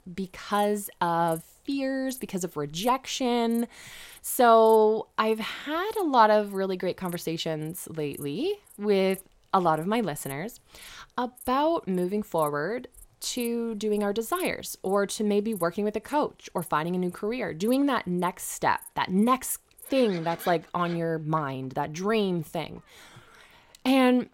because of fears, because of rejection. So, I've had a lot of really great conversations lately with a lot of my listeners about moving forward. To doing our desires, or to maybe working with a coach or finding a new career, doing that next step, that next thing that's like on your mind, that dream thing. And